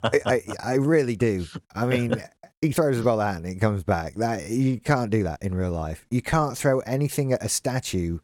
I, I, I really do. I mean, he throws a bowler hat and it comes back. That you can't do that in real life. You can't throw anything at a statue